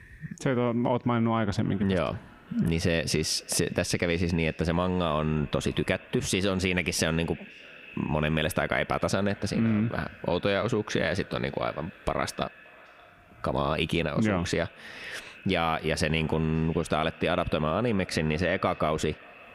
Se, on oot maininnut aikaisemminkin. Joo niin se, siis, se, tässä kävi siis niin, että se manga on tosi tykätty, siis on siinäkin se on niin kuin monen mielestä aika epätasainen, että siinä mm-hmm. on vähän outoja osuuksia ja sitten on niin aivan parasta kamaa ikinä osuuksia. Joo. Ja, ja se niin kuin, kun, sitä alettiin adaptoimaan animeksi, niin se eka kausi